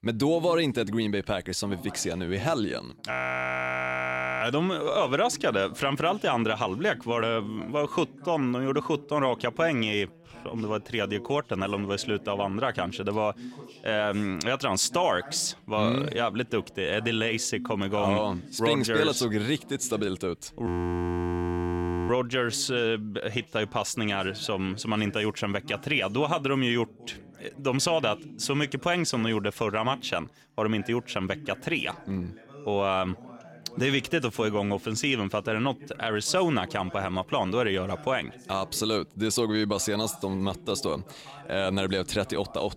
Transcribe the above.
Men då var det inte ett Green Bay Packers som vi fick se nu i helgen. Nej, de överraskade. Framförallt i andra halvlek var det, var 17, de gjorde 17 raka poäng i, om det var i tredje kvarten eller om det var i slutet av andra kanske. Det var... Um, jag tror han Starks var mm. jävligt duktig. Eddie Lacy kom igång. Springspelet såg riktigt stabilt ut. Rogers uh, hittar ju passningar som man som inte har gjort sedan vecka tre. Då hade de ju gjort... De sa det att så mycket poäng som de gjorde förra matchen har de inte gjort sedan vecka tre. Mm. Och, um, det är viktigt att få igång offensiven, för att är det något Arizona kan på hemmaplan, då är det att göra poäng. Absolut. Det såg vi ju bara senast de då eh, när det blev